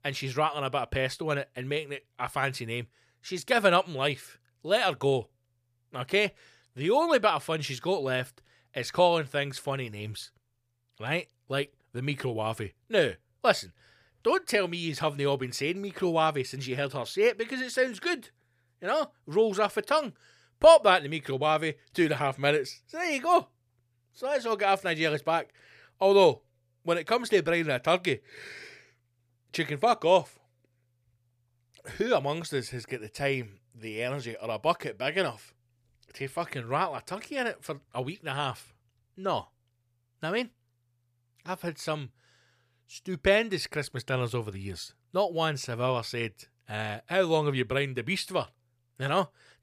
and she's rattling a bit of pesto in it and making it a fancy name. She's given up on life. Let her go, okay? The only bit of fun she's got left is calling things funny names, right? Like the Microwave. No, listen, don't tell me you have all been saying Microwave since you heard her say it because it sounds good, you know? Rolls off the tongue, Pop that in the microwave, two and a half minutes. So there you go. So let's all get off Nigeria's back. Although, when it comes to brining a turkey, chicken, fuck off. Who amongst us has got the time, the energy, or a bucket big enough to fucking rattle a turkey in it for a week and a half? No, I mean, I've had some stupendous Christmas dinners over the years. Not once have I said, uh, "How long have you brined the beast for?" You know?